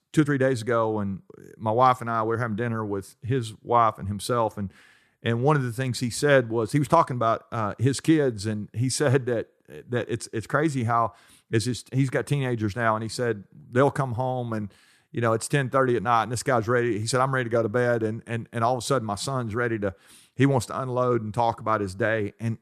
two or three days ago, and my wife and I we were having dinner with his wife and himself. And and one of the things he said was he was talking about uh, his kids, and he said that that it's it's crazy how it's just, he's got teenagers now, and he said they'll come home, and you know it's ten thirty at night, and this guy's ready. He said I'm ready to go to bed, and and and all of a sudden my son's ready to he wants to unload and talk about his day and